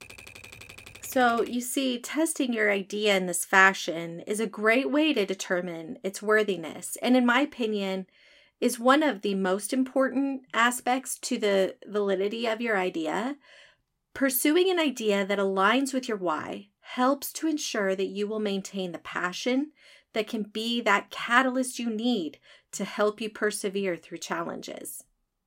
So, you see, testing your idea in this fashion is a great way to determine its worthiness, and in my opinion, is one of the most important aspects to the validity of your idea. Pursuing an idea that aligns with your why helps to ensure that you will maintain the passion. That can be that catalyst you need to help you persevere through challenges.